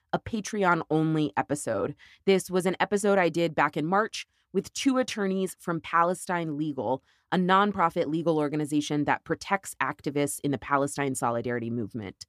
a patreon only episode this was an episode i did back in march with two attorneys from palestine legal a nonprofit legal organization that protects activists in the palestine solidarity movement